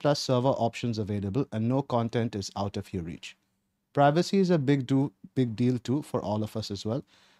server options available, and no content is out of your reach. Privacy is a big do- big deal too for all of us as well.